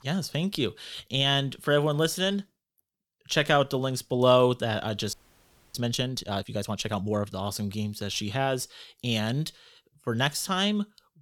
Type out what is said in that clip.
yes thank you and for everyone listening Check out the links below that I just mentioned uh, if you guys want to check out more of the awesome games that she has. And for next time,